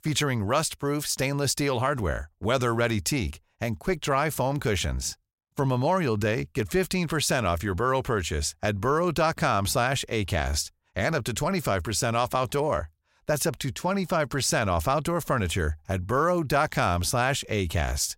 featuring rust-proof stainless steel hardware, weather-ready teak, and quick-dry foam cushions. For Memorial Day, get 15% off your Burrow purchase at burrow.com acast and up to 25% off outdoor. That's up to 25% off outdoor furniture at burrow.com slash acast.